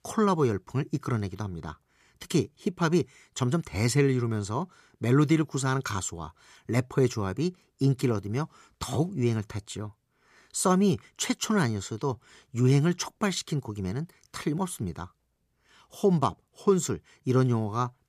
콜라보 열풍을 이끌어내기도 합니다. 특히 힙합이 점점 대세를 이루면서 멜로디를 구사하는 가수와 래퍼의 조합이 인기를 얻으며 더욱 유행을 탔죠. 썸이 최초는 아니었어도 유행을 촉발시킨 곡임에는 틀림없습니다. 혼밥, 혼술 이런 용어가